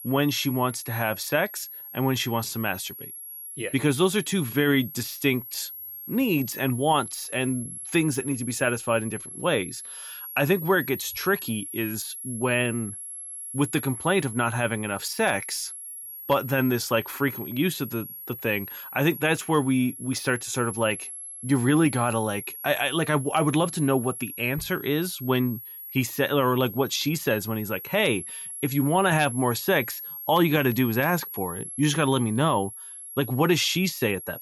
when she wants to have sex and when she wants to masturbate. Yeah. Because those are two very distinct needs and wants and things that need to be satisfied in different ways. I think where it gets tricky is when with the complaint of not having enough sex, but then this like frequent use of the, the thing, I think that's where we, we start to sort of like, you really got to like, I, I like, I, I would love to know what the answer is when he said, or like what she says when he's like, Hey, if you want to have more sex, all you got to do is ask for it. You just got to let me know. Like, what does she say at that